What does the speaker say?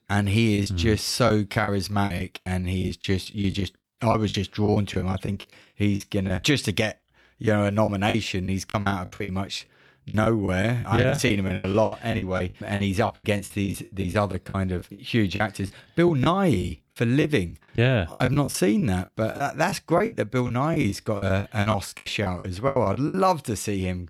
and he is mm. just so charismatic and he is just, you just, I was just drawn to him. I think he's going to, just to get, you know, a nomination, he's come out of pretty much nowhere. Yeah. I haven't seen him in a lot anyway. And he's up against these, these other kind of huge actors. Bill Nighy for living. Yeah. I've not seen that, but that, that's great that Bill Nighy's got a, an Oscar shout as well. I'd love to see him